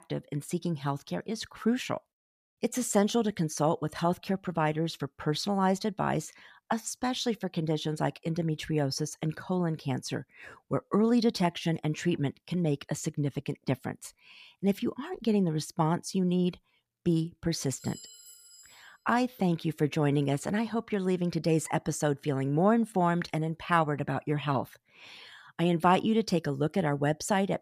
in seeking healthcare is crucial. It's essential to consult with healthcare providers for personalized advice, especially for conditions like endometriosis and colon cancer, where early detection and treatment can make a significant difference. And if you aren't getting the response you need, be persistent. I thank you for joining us and I hope you're leaving today's episode feeling more informed and empowered about your health. I invite you to take a look at our website at